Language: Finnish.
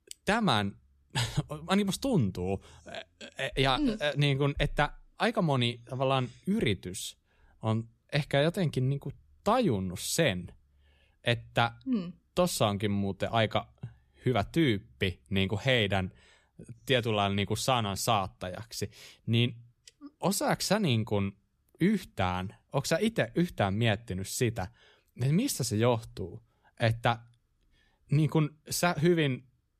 tämän musta tuntuu, ja, mm. niin kuin, että aika moni tavallaan yritys on ehkä jotenkin niin kuin tajunnut sen, että mm. tuossa onkin muuten aika hyvä tyyppi niin kuin heidän tietyllä niin sanan saattajaksi, niin osaako sä niin kuin yhtään, onko sä itse yhtään miettinyt sitä, että mistä se johtuu, että niin kuin sä hyvin